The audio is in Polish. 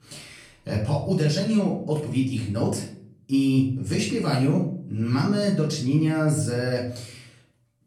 po uderzeniu odpowiednich nut i wyśpiewaniu mamy do czynienia z